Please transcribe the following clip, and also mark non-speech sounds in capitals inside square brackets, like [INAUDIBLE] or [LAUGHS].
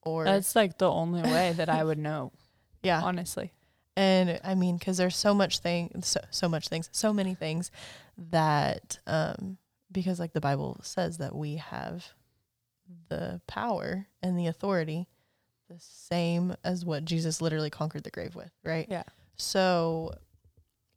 or that's like the only way that I would know. [LAUGHS] yeah, honestly. And I mean, because there's so much thing, so so much things, so many things that um, because like the Bible says that we have the power and the authority the same as what Jesus literally conquered the grave with, right? Yeah. So